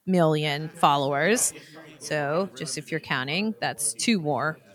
million followers, so just if you're counting, that's two more,